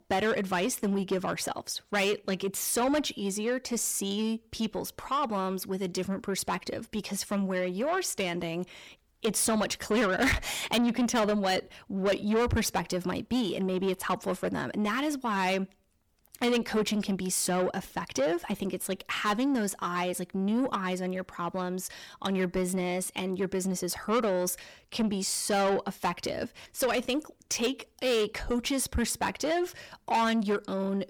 better advice than we give ourselves, right? Like it's so much easier to see people's problems with a different perspective because from where you're standing, it's so much clearer, and you can tell them what, what your perspective might be, and maybe it's helpful for them. And that is why. I think coaching can be so effective. I think it's like having those eyes, like new eyes on your problems, on your business, and your business's hurdles can be so effective. So I think take a coach's perspective on your own